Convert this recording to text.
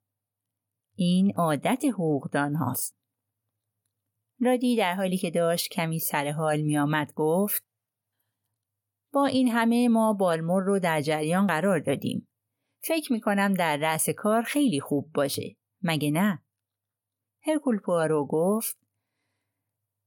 این عادت حقوقدانهاست. رادی در حالی که داشت کمی سر حال میآمد گفت: با این همه ما بالمر رو در جریان قرار دادیم. فکر میکنم در رأس کار خیلی خوب باشه. مگه نه؟ هرکول پوارو گفت